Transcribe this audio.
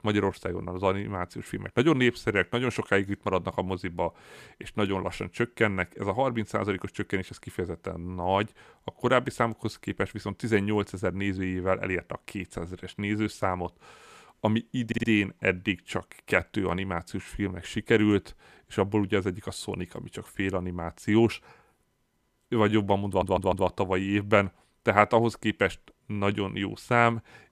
Magyarországon az animációs filmek nagyon népszerűek, nagyon sokáig itt maradnak a moziba, és nagyon lassan csökkennek. Ez a 30%-os csökkenés ez kifejezetten nagy. A korábbi számokhoz képest viszont 18 ezer nézőjével elérte a 200 ezeres nézőszámot, ami idén eddig csak kettő animációs filmek sikerült, és abból ugye az egyik a Sonic, ami csak fél animációs, vagy jobban mondva a tavalyi évben, tehát ahhoz képest nagyon jó szám,